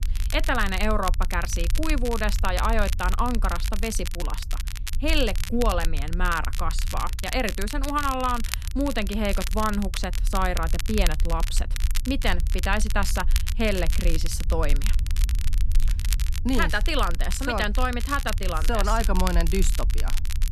Eteläinen Eurooppa kärsii kuivuudesta ja ajoittain ankarasta vesipulasta. Helle kuolemien määrä kasvaa ja erityisen uhan on muutenkin heikot vanhukset, sairaat ja pienet lapset. Miten pitäisi tässä helle-kriisissä toimia? Niin, hätätilanteessa. Miten on, toimit hätätilanteessa? Se on aikamoinen dystopia.